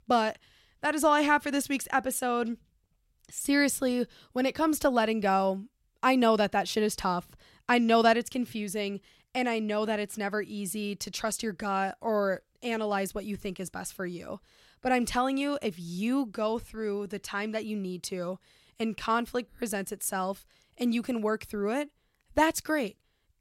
But that is all I have for this week's episode. Seriously, when it comes to letting go, I know that that shit is tough. I know that it's confusing, and I know that it's never easy to trust your gut or analyze what you think is best for you. But I'm telling you, if you go through the time that you need to, and conflict presents itself and you can work through it, that's great.